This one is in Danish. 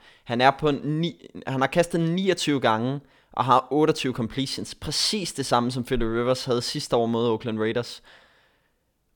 han, er på 9, han har kastet 29 gange og har 28 completions. Præcis det samme, som Philip Rivers havde sidste år mod Oakland Raiders.